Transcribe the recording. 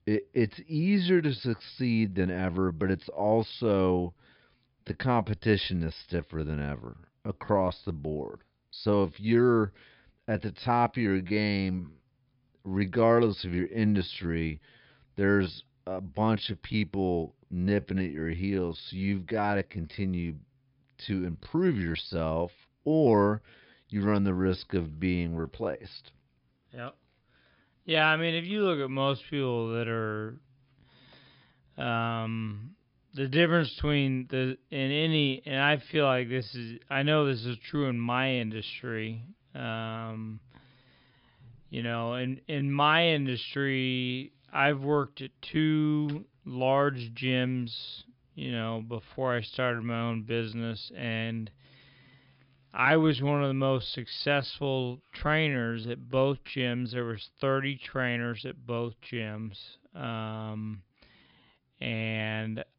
it's easier to succeed than ever, but it's also the competition is stiffer than ever across the board. So if you're at the top of your game, regardless of your industry, there's a bunch of people nipping at your heels. So you've got to continue to improve yourself, or you run the risk of being replaced. Yeah, I mean, if you look at most people that are, um, the difference between the in any, and I feel like this is, I know this is true in my industry. Um, you know, in in my industry, I've worked at two large gyms. You know, before I started my own business, and I was one of the most successful trainers at both gyms. There was thirty trainers at both gyms, um, and